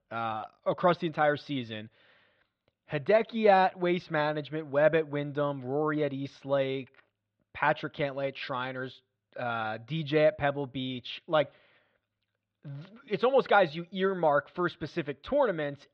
across the entire season? Hideki at Waste Management, Webb at Wyndham, Rory at Eastlake, Patrick Cantlay at Shriners, uh, DJ at Pebble Beach. Like, it's almost guys you earmark for specific tournaments.